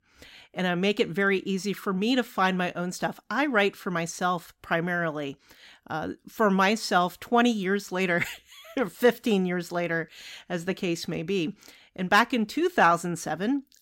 and I make it very easy for me to find my own stuff. I write for myself primarily, uh, for myself 20 years later. 15 years later, as the case may be. And back in 2007,